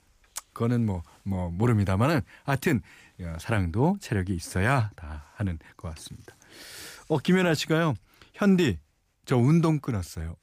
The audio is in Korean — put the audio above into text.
그거는 뭐뭐 뭐 모릅니다만은 아여튼 사랑도 체력이 있어야 다 하는 것 같습니다. 어김연아 씨가요. 현디 저 운동 끊었어요.